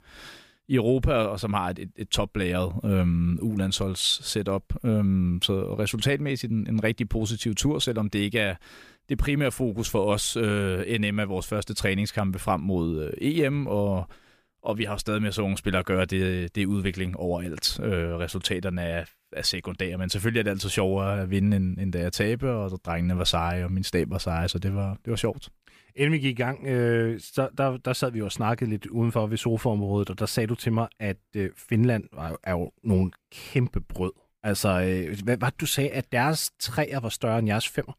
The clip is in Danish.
i Europa, og som har et, et, et top-layerede øhm, U-landsholds-setup. Øhm, så resultatmæssigt en, en rigtig positiv tur, selvom det ikke er det primære fokus for os. Øh, NM er vores første træningskampe frem mod øh, EM, og og vi har stadig med så unge spillere at gøre det, det er udvikling overalt. Øh, resultaterne er, er sekundære, men selvfølgelig er det altid sjovere at vinde, end, end da at tabe. Og så var seje, og min stab var seje, så det var det var sjovt. Inden vi gik i gang, øh, så, der, der sad vi og snakkede lidt udenfor ved sofaområdet, og der sagde du til mig, at øh, Finland var er jo nogle kæmpe brød. Altså, øh, Hvad, hvad du sagde du, at deres træer var større end jeres fem?